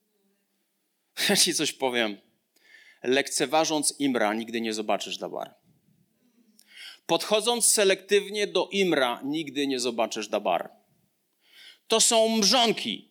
Jeśli coś powiem. Lekceważąc Imra, nigdy nie zobaczysz Dabar. Podchodząc selektywnie do Imra, nigdy nie zobaczysz Dabar. To są mrzonki.